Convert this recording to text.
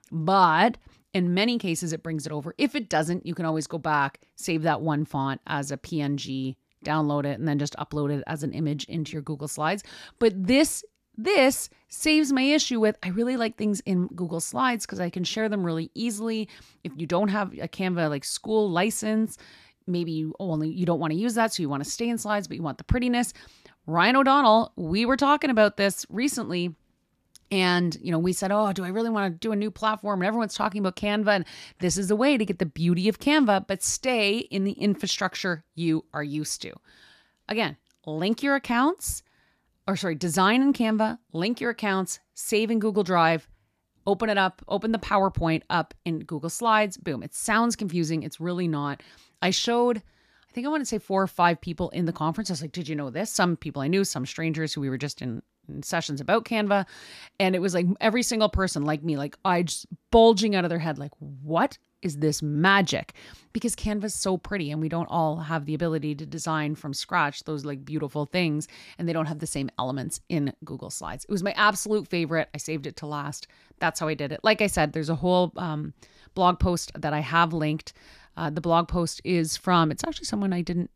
But in many cases it brings it over. If it doesn't, you can always go back, save that one font as a PNG, download it and then just upload it as an image into your Google Slides. But this this saves my issue with I really like things in Google Slides because I can share them really easily. If you don't have a Canva like school license, Maybe you only you don't want to use that. So you want to stay in slides, but you want the prettiness. Ryan O'Donnell, we were talking about this recently, and you know, we said, Oh, do I really want to do a new platform? And everyone's talking about Canva. And this is a way to get the beauty of Canva, but stay in the infrastructure you are used to. Again, link your accounts or sorry, design in Canva, link your accounts, save in Google Drive, open it up, open the PowerPoint up in Google Slides. Boom. It sounds confusing. It's really not. I showed, I think I want to say four or five people in the conference. I was like, did you know this? Some people I knew, some strangers who we were just in, in sessions about Canva. And it was like every single person, like me, like I just bulging out of their head, like, what is this magic? Because Canva is so pretty and we don't all have the ability to design from scratch those like beautiful things. And they don't have the same elements in Google Slides. It was my absolute favorite. I saved it to last. That's how I did it. Like I said, there's a whole um, blog post that I have linked. Uh, the blog post is from it's actually someone I didn't